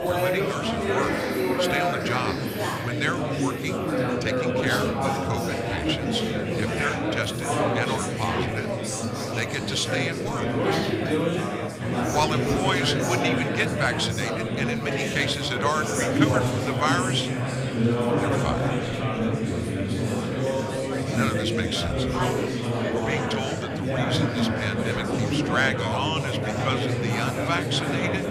They're letting nurses work, stay on the job. When they're working, taking care of COVID patients, if they're tested and are positive, they get to stay and work. While employees who wouldn't even get vaccinated and in many cases had already recovered from the virus, they're fired. None of this makes sense anymore. We're being told that the reason this pandemic keeps dragging on is because of the unvaccinated.